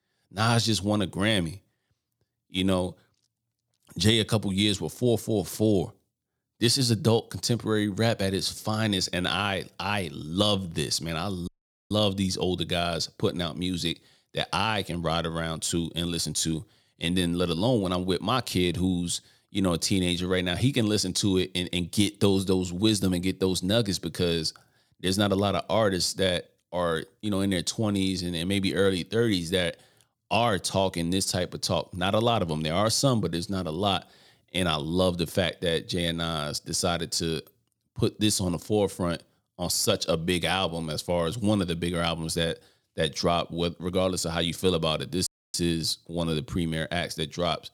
Nas just won a Grammy you know Jay a couple years with four four four. This is adult contemporary rap at its finest and I I love this man I love these older guys putting out music that I can ride around to and listen to and then let alone when I'm with my kid who's you know a teenager right now he can listen to it and, and get those those wisdom and get those nuggets because there's not a lot of artists that are you know in their 20s and maybe early 30s that are talking this type of talk not a lot of them there are some but there's not a lot. And I love the fact that Jay and Nas decided to put this on the forefront on such a big album as far as one of the bigger albums that that dropped. Regardless of how you feel about it, this is one of the premier acts that drops,